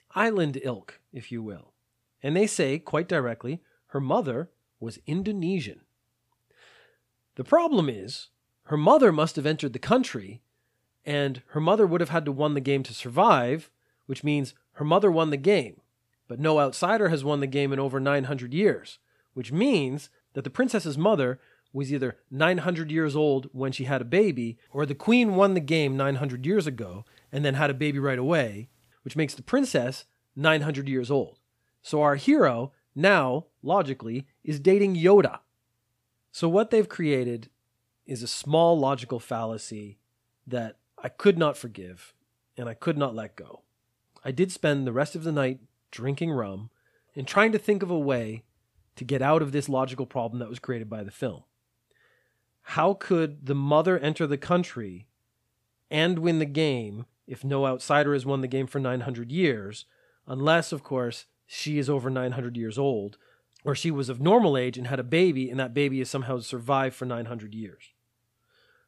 island ilk, if you will, and they say quite directly her mother was Indonesian. The problem is her mother must have entered the country. And her mother would have had to win the game to survive, which means her mother won the game. But no outsider has won the game in over 900 years, which means that the princess's mother was either 900 years old when she had a baby, or the queen won the game 900 years ago and then had a baby right away, which makes the princess 900 years old. So our hero now, logically, is dating Yoda. So what they've created is a small logical fallacy that. I could not forgive and I could not let go. I did spend the rest of the night drinking rum and trying to think of a way to get out of this logical problem that was created by the film. How could the mother enter the country and win the game if no outsider has won the game for 900 years, unless, of course, she is over 900 years old or she was of normal age and had a baby and that baby has somehow survived for 900 years?